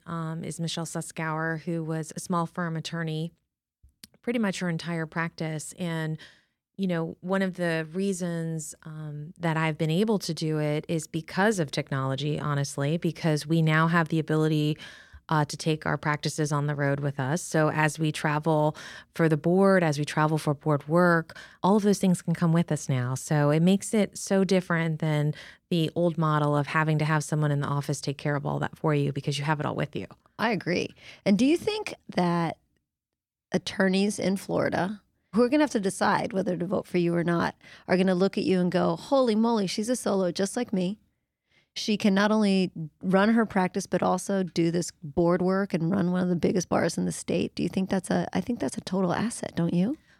um, is Michelle Sussgauer, who was a small firm attorney pretty much our entire practice and you know one of the reasons um, that i've been able to do it is because of technology honestly because we now have the ability uh, to take our practices on the road with us so as we travel for the board as we travel for board work all of those things can come with us now so it makes it so different than the old model of having to have someone in the office take care of all that for you because you have it all with you i agree and do you think that attorneys in Florida who are going to have to decide whether to vote for you or not are going to look at you and go holy moly she's a solo just like me she can not only run her practice but also do this board work and run one of the biggest bars in the state do you think that's a i think that's a total asset don't you